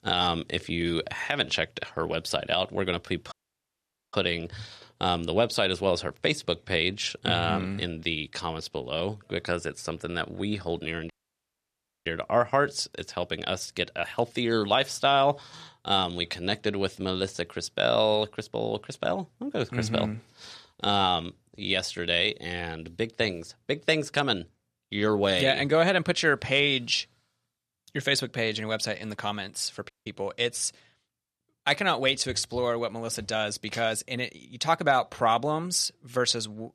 if you haven't checked her website out, we're going to be putting um, the website as well as her Facebook page um, mm-hmm. in the comments below because it's something that we hold near and dear to our hearts. It's helping us get a healthier lifestyle. Um, we connected with Melissa Crispell Crispell Crispell I going with Crispell mm-hmm. um, yesterday and big things big things coming your way yeah and go ahead and put your page your Facebook page and your website in the comments for people it's i cannot wait to explore what Melissa does because in it you talk about problems versus w-